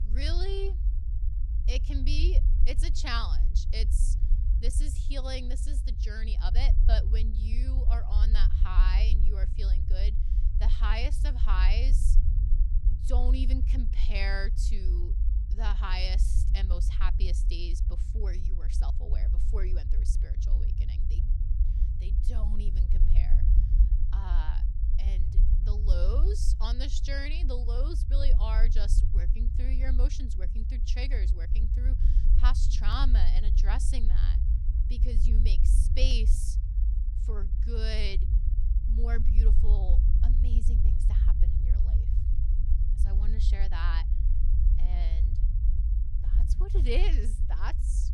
Really, it can be it's a challenge. It's this is healing, this is the journey of it. But when you are on that high and you are feeling good, the highest of highs don't even compare to the highest and most happiest days before you were self-aware, before you went through a spiritual awakening. They they don't even compare. Uh and the lows on this journey, the lows really are just working through your emotions, working through triggers, working through past trauma and addressing that because you make space for good, more beautiful, amazing things to happen in your life. So I wanted to share that. And that's what it is. That's